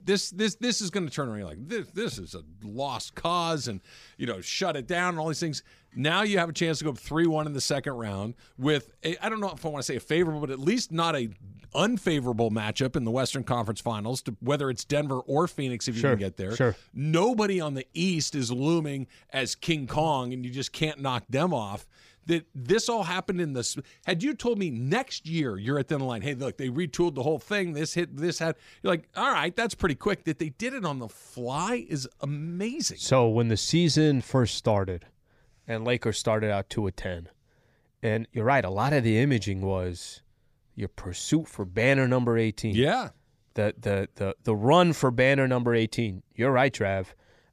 this this this is going to turn around. You're like, this this is a lost cause and you know, shut it down and all these things. Now you have a chance to go up three one in the second round with I I don't know if I want to say a favorable, but at least not a unfavorable matchup in the Western Conference Finals, to, whether it's Denver or Phoenix, if you sure, can get there. Sure. Nobody on the East is looming as King Kong, and you just can't knock them off. That This all happened in the... Had you told me next year, you're at the end of the line, hey, look, they retooled the whole thing, this hit, this had... You're like, all right, that's pretty quick. That they did it on the fly is amazing. So when the season first started, and Lakers started out 2-10, and you're right, a lot of the imaging was... Your pursuit for banner number eighteen. Yeah, the the the the run for banner number eighteen. You're right, Trav.